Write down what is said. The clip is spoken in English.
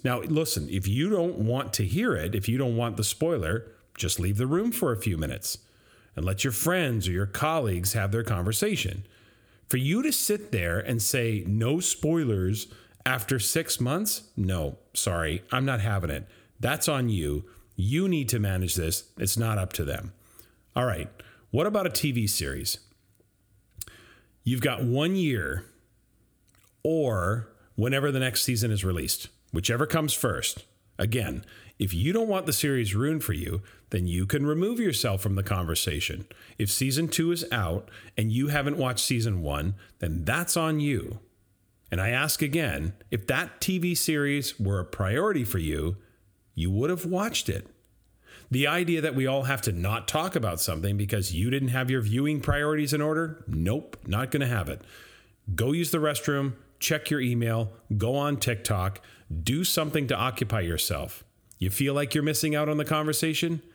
Now, listen, if you don't want to hear it, if you don't want the spoiler, just leave the room for a few minutes and let your friends or your colleagues have their conversation. For you to sit there and say no spoilers after six months, no, sorry, I'm not having it. That's on you. You need to manage this. It's not up to them. All right, what about a TV series? You've got one year. Or whenever the next season is released, whichever comes first. Again, if you don't want the series ruined for you, then you can remove yourself from the conversation. If season two is out and you haven't watched season one, then that's on you. And I ask again if that TV series were a priority for you, you would have watched it. The idea that we all have to not talk about something because you didn't have your viewing priorities in order? Nope, not gonna have it. Go use the restroom. Check your email, go on TikTok, do something to occupy yourself. You feel like you're missing out on the conversation?